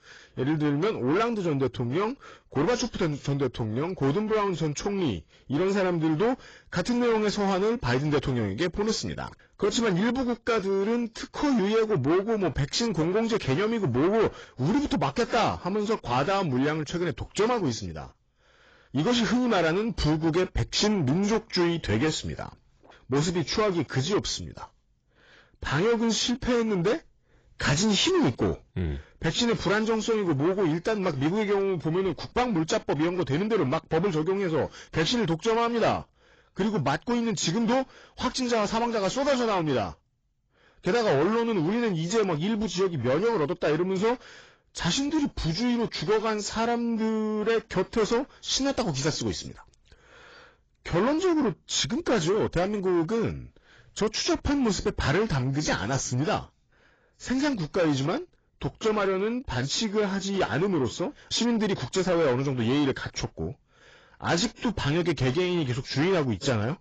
예를 들면 올랑드 전 대통령, 고르바초프 전 대통령, 고든 브라운 전 총리 이런 사람들도 같은 내용의 서한을 바이든 대통령에게 보냈습니다. 그렇지만 일부 국가들은 특허 유예고 뭐고 뭐 백신 공공재 개념이고 뭐고 우리부터 막겠다 하면서 과다한 물량을 최근에 독점하고 있습니다. 이것이 흔히 말하는 부국의 백신 민족주의 되겠습니다. 모습이 추악이 그지없습니다. 방역은 실패했는데 가진 힘은 있고 음. 백신의 불안정성이고 뭐고 일단 막 미국의 경우 보면은 국방물자법 이런 거 되는 대로 막 법을 적용해서 백신을 독점합니다. 그리고 맞고 있는 지금도 확진자와 사망자가 쏟아져 나옵니다. 게다가 언론은 우리는 이제 막 일부 지역이 면역을 얻었다 이러면서 자신들이 부주의로 죽어간 사람들의 곁에서 신났다고 기사 쓰고 있습니다. 결론적으로 지금까지요. 대한민국은 저 추접한 모습에 발을 담그지 않았습니다. 생산 국가이지만 독점하려는 반칙을 하지 않음으로써 시민들이 국제사회에 어느 정도 예의를 갖췄고 아직도 방역의 개개인이 계속 주인하고 있잖아요.